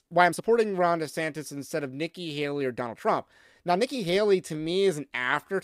why I'm supporting Ron DeSantis instead of Nikki Haley or Donald Trump. Now, Nikki Haley to me is an